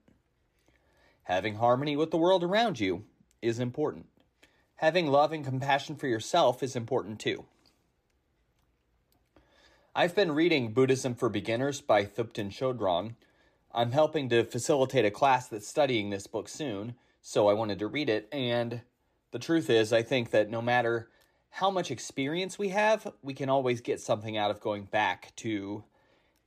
Having harmony with the world around you is important. Having love and compassion for yourself is important too. I've been reading Buddhism for Beginners by Thupton Chodron. I'm helping to facilitate a class that's studying this book soon so i wanted to read it and the truth is i think that no matter how much experience we have we can always get something out of going back to